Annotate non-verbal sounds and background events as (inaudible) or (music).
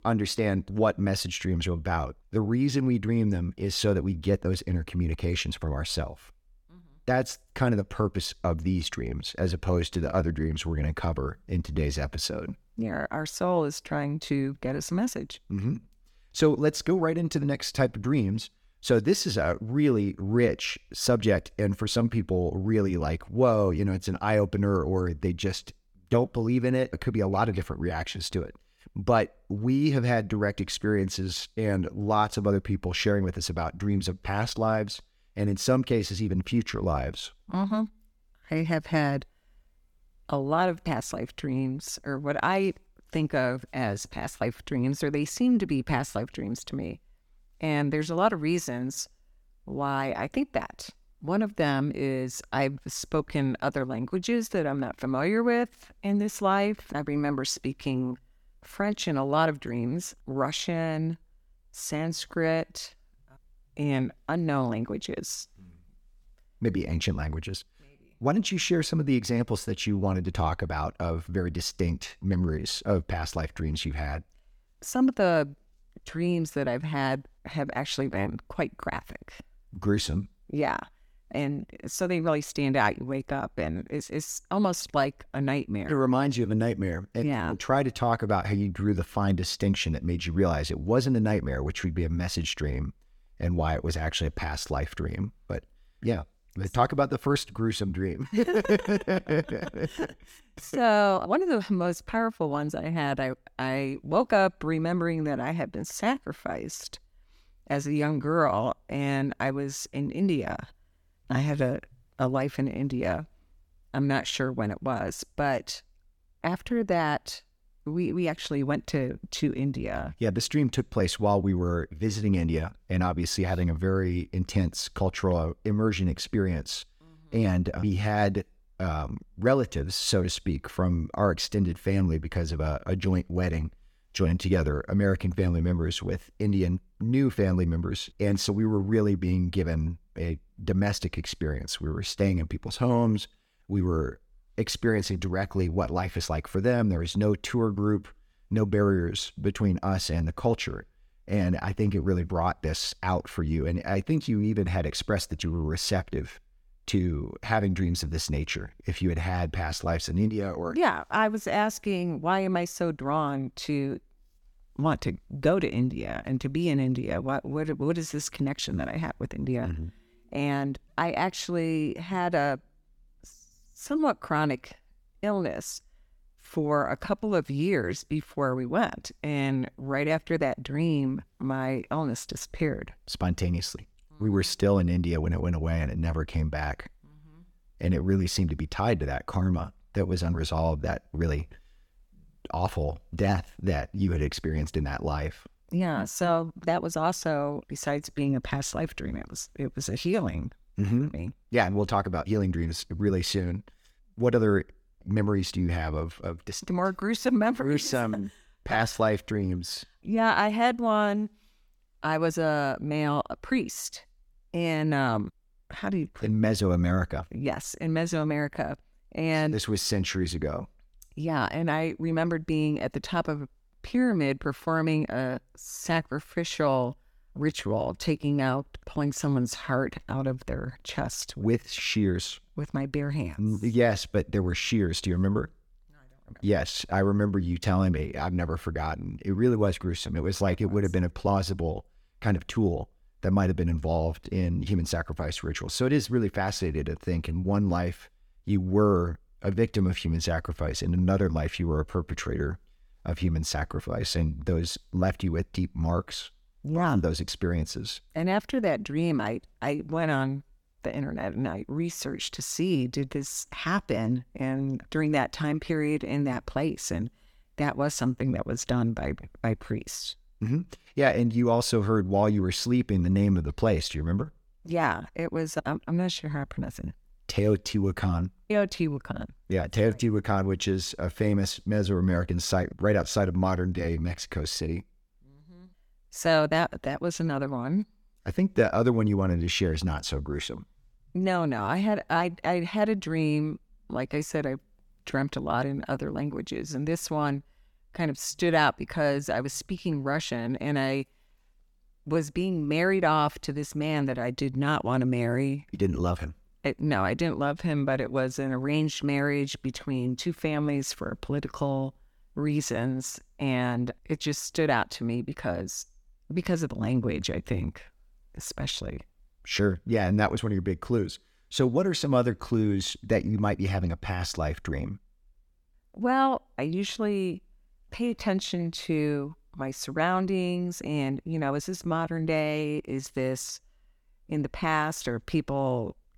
understand what message dreams are about. The reason we dream them is so that we get those inner communications from ourself. Mm-hmm. That's kind of the purpose of these dreams, as opposed to the other dreams we're going to cover in today's episode. Yeah, our soul is trying to get us a message. Mm-hmm. So let's go right into the next type of dreams. So, this is a really rich subject. And for some people, really like, whoa, you know, it's an eye opener or they just don't believe in it. It could be a lot of different reactions to it. But we have had direct experiences and lots of other people sharing with us about dreams of past lives and in some cases, even future lives. Uh-huh. I have had a lot of past life dreams, or what I think of as past life dreams, or they seem to be past life dreams to me. And there's a lot of reasons why I think that. One of them is I've spoken other languages that I'm not familiar with in this life. I remember speaking french in a lot of dreams russian sanskrit and unknown languages maybe ancient languages maybe. why don't you share some of the examples that you wanted to talk about of very distinct memories of past life dreams you've had some of the dreams that i've had have actually been quite graphic gruesome yeah and so they really stand out. You wake up and it's it's almost like a nightmare. It reminds you of a nightmare. And yeah. we'll try to talk about how you drew the fine distinction that made you realize it wasn't a nightmare, which would be a message dream and why it was actually a past life dream. But yeah. Talk about the first gruesome dream. (laughs) (laughs) so one of the most powerful ones I had, I I woke up remembering that I had been sacrificed as a young girl and I was in India i had a, a life in india i'm not sure when it was but after that we we actually went to, to india yeah the stream took place while we were visiting india and obviously having a very intense cultural immersion experience mm-hmm. and we had um, relatives so to speak from our extended family because of a, a joint wedding joining together american family members with indian new family members and so we were really being given a domestic experience we were staying in people's homes we were experiencing directly what life is like for them there is no tour group no barriers between us and the culture and i think it really brought this out for you and i think you even had expressed that you were receptive to having dreams of this nature if you had had past lives in india or yeah i was asking why am i so drawn to want to go to india and to be in india what what, what is this connection that i have with india mm-hmm. And I actually had a somewhat chronic illness for a couple of years before we went. And right after that dream, my illness disappeared spontaneously. Mm-hmm. We were still in India when it went away and it never came back. Mm-hmm. And it really seemed to be tied to that karma that was unresolved, that really awful death that you had experienced in that life yeah so that was also besides being a past life dream it was it was a healing mm-hmm. for me. yeah and we'll talk about healing dreams really soon what other memories do you have of of the more gruesome memories gruesome (laughs) past life dreams yeah I had one I was a male a priest in um how do you in Mesoamerica yes in Mesoamerica and this was centuries ago yeah and I remembered being at the top of a Pyramid performing a sacrificial ritual, taking out, pulling someone's heart out of their chest. With, with shears. With my bare hands. Yes, but there were shears. Do you remember? No, I don't remember. Yes, I remember you telling me, I've never forgotten. It really was gruesome. It was like it, was. it would have been a plausible kind of tool that might have been involved in human sacrifice rituals. So it is really fascinating to think in one life you were a victim of human sacrifice, in another life you were a perpetrator. Of human sacrifice and those left you with deep marks. Yeah. on those experiences. And after that dream, I, I went on the internet and I researched to see did this happen and during that time period in that place and that was something that was done by by priests. Mm-hmm. Yeah, and you also heard while you were sleeping the name of the place. Do you remember? Yeah, it was. I'm not sure how I pronounce it teotihuacan teotihuacan yeah teotihuacan which is a famous mesoamerican site right outside of modern day mexico city mm-hmm. so that that was another one i think the other one you wanted to share is not so gruesome. no no i had I, I had a dream like i said i dreamt a lot in other languages and this one kind of stood out because i was speaking russian and i was being married off to this man that i did not want to marry. you didn't love him. It, no, I didn't love him, but it was an arranged marriage between two families for political reasons. and it just stood out to me because because of the language, I think, especially sure. yeah, and that was one of your big clues. So what are some other clues that you might be having a past life dream? Well, I usually pay attention to my surroundings and you know, is this modern day? Is this in the past or people,